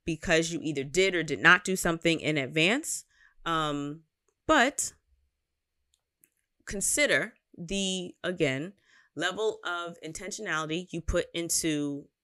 because you either did or did not do something in advance. Um, but consider the again level of intentionality you put into